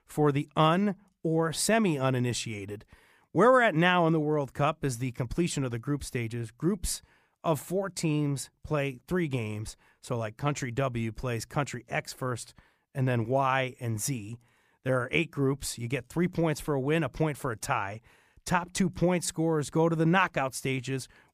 for the un or semi uninitiated. Where we're at now in the World Cup is the completion of the group stages. Groups of four teams play three games. So, like country W plays country X first and then Y and Z. There are eight groups. You get three points for a win, a point for a tie. Top two point scorers go to the knockout stages,